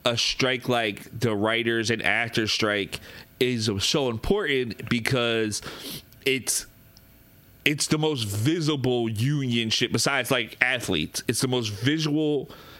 a strike, like the writers and actors strike is so important because it's it's the most visible union shit besides like athletes it's the most visual